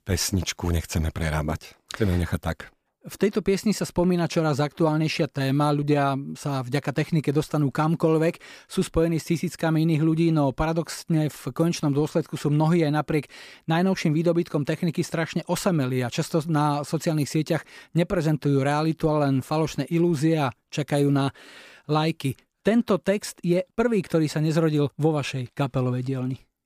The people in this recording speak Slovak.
pesničku nechceme prerábať. Chceme nechať tak. V tejto piesni sa spomína čoraz aktuálnejšia téma. Ľudia sa vďaka technike dostanú kamkoľvek. Sú spojení s tisíckami iných ľudí, no paradoxne v konečnom dôsledku sú mnohí aj napriek najnovším výdobytkom techniky strašne osamelí a často na sociálnych sieťach neprezentujú realitu, ale len falošné ilúzie a čakajú na lajky tento text je prvý, ktorý sa nezrodil vo vašej kapelovej dielni.